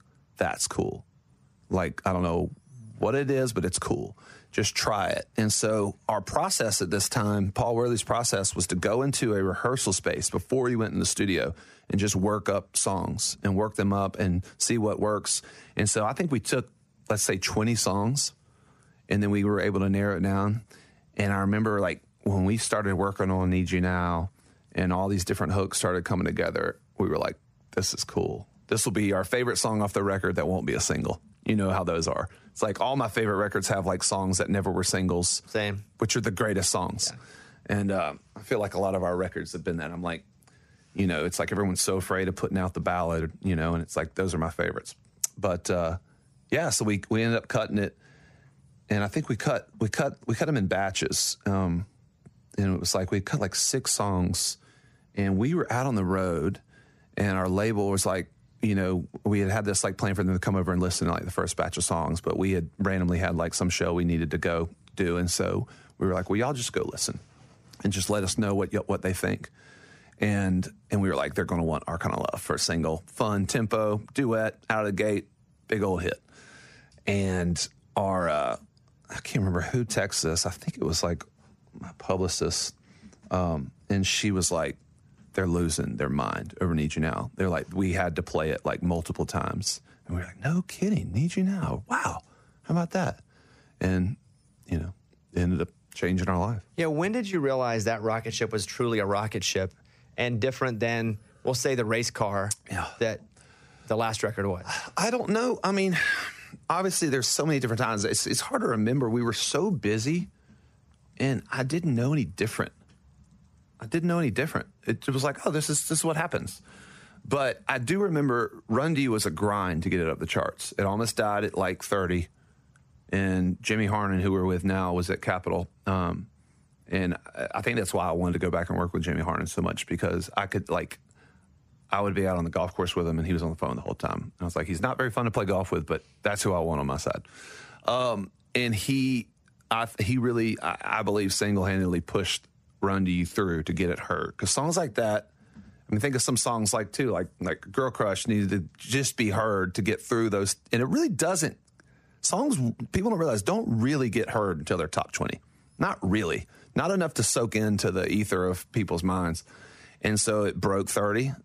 that's cool. Like, I don't know what it is, but it's cool. Just try it. And so our process at this time, Paul Worthy's process, was to go into a rehearsal space before he went in the studio and just work up songs and work them up and see what works. And so I think we took, let's say, twenty songs and then we were able to narrow it down. And I remember like when we started working on Need You Now and all these different hooks started coming together, we were like, This is cool. This will be our favorite song off the record that won't be a single. You know how those are. It's like all my favorite records have like songs that never were singles, same, which are the greatest songs, yeah. and uh, I feel like a lot of our records have been that. I'm like, you know, it's like everyone's so afraid of putting out the ballad, you know, and it's like those are my favorites. But uh, yeah, so we we ended up cutting it, and I think we cut we cut we cut them in batches, um, and it was like we cut like six songs, and we were out on the road, and our label was like you know, we had had this like plan for them to come over and listen to like the first batch of songs, but we had randomly had like some show we needed to go do. And so we were like, well, y'all just go listen and just let us know what, y- what they think. And, and we were like, they're going to want our kind of love for a single fun tempo duet out of the gate, big old hit. And our, uh, I can't remember who texts us. I think it was like my publicist. Um, and she was like, they're losing their mind over need you now they're like we had to play it like multiple times and we're like no kidding need you now wow how about that and you know it ended up changing our life yeah when did you realize that rocket ship was truly a rocket ship and different than we'll say the race car yeah. that the last record was i don't know i mean obviously there's so many different times it's, it's hard to remember we were so busy and i didn't know any different didn't know any different. It was like, oh, this is this is what happens. But I do remember rundy was a grind to get it up the charts. It almost died at like thirty. And Jimmy Harnon, who we're with now, was at Capitol, um, and I think that's why I wanted to go back and work with Jimmy Harnon so much because I could like, I would be out on the golf course with him, and he was on the phone the whole time. I was like, he's not very fun to play golf with, but that's who I want on my side. Um And he, I he really, I, I believe, single handedly pushed run to you through to get it heard. Cause songs like that, I mean think of some songs like too, like like Girl Crush needed to just be heard to get through those. And it really doesn't songs people don't realize don't really get heard until they're top twenty. Not really. Not enough to soak into the ether of people's minds. And so it broke 30,